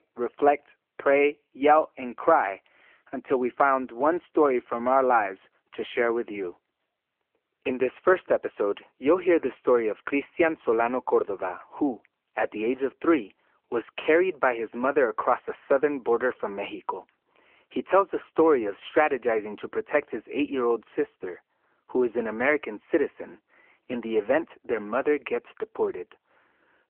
reflect, pray, yell, and cry until we found one story from our lives to share with you. In this first episode, you'll hear the story of Cristian Solano Cordova, who, at the age of three, was carried by his mother across the southern border from Mexico he tells a story of strategizing to protect his eight-year-old sister who is an american citizen in the event their mother gets deported